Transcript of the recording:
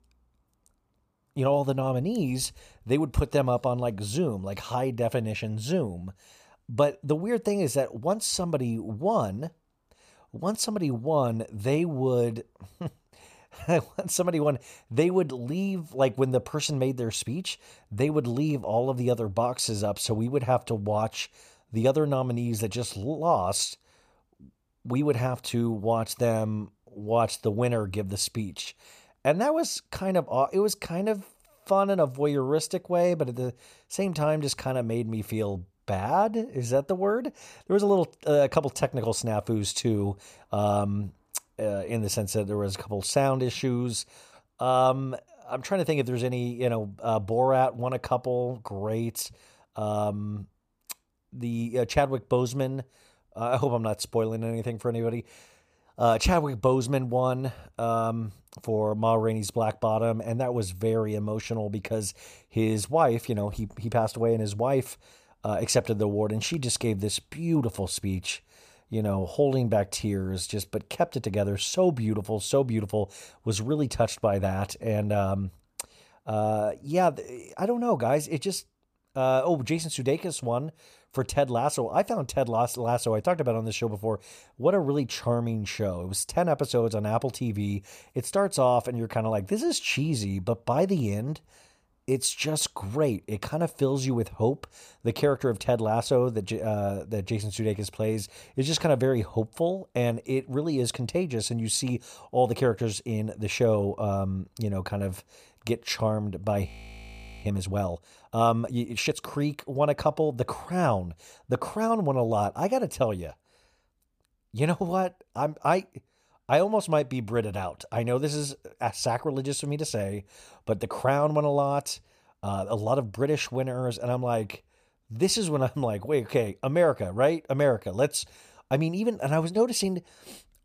know, all the nominees, they would put them up on like Zoom, like high definition Zoom. But the weird thing is that once somebody won, once somebody won, they would. I want somebody one they would leave like when the person made their speech they would leave all of the other boxes up so we would have to watch the other nominees that just lost we would have to watch them watch the winner give the speech and that was kind of it was kind of fun in a voyeuristic way but at the same time just kind of made me feel bad is that the word there was a little uh, a couple technical snafus too um uh, in the sense that there was a couple sound issues. Um, I'm trying to think if there's any, you know, uh, Borat won a couple. Great. Um, the uh, Chadwick Bozeman, uh, I hope I'm not spoiling anything for anybody. Uh, Chadwick Bozeman won um, for Ma Rainey's Black Bottom. And that was very emotional because his wife, you know, he, he passed away and his wife uh, accepted the award and she just gave this beautiful speech you know holding back tears just but kept it together so beautiful so beautiful was really touched by that and um uh yeah i don't know guys it just uh oh jason sudakis one for ted lasso i found ted lasso i talked about on this show before what a really charming show it was 10 episodes on apple tv it starts off and you're kind of like this is cheesy but by the end it's just great. It kind of fills you with hope. The character of Ted Lasso that, uh, that Jason Sudeikis plays is just kind of very hopeful and it really is contagious. And you see all the characters in the show, um, you know, kind of get charmed by him as well. Um, you, Schitt's Creek won a couple, the crown, the crown won a lot. I got to tell you, you know what? I'm, I, I almost might be Britted out. I know this is sacrilegious for me to say, but the crown won a lot, uh, a lot of British winners. And I'm like, this is when I'm like, wait, okay, America, right? America. Let's, I mean, even, and I was noticing